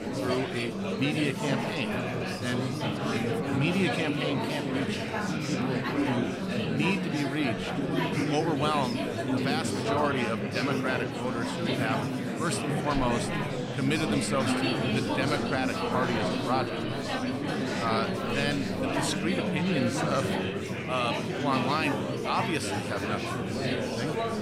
through a media campaign. And if the media campaign can't reach the people who need to be reached, to overwhelm the vast majority of Democratic voters who have first and foremost committed themselves to the Democratic Party as a project, uh, then the discrete opinions of uh, people online obviously have nothing to do with anything